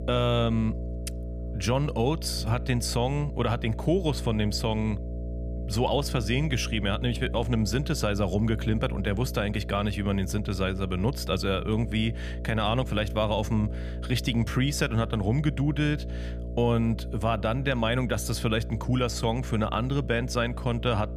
ähm, John Oates hat den Song oder hat den Chorus von dem Song so aus Versehen geschrieben. Er hat nämlich auf einem Synthesizer rumgeklimpert und der wusste eigentlich gar nicht, wie man den Synthesizer benutzt. Also er irgendwie, keine Ahnung, vielleicht war er auf dem richtigen Preset und hat dann rumgedudelt. Und war dann der Meinung, dass das vielleicht ein cooler Song für eine andere Band sein konnte, hat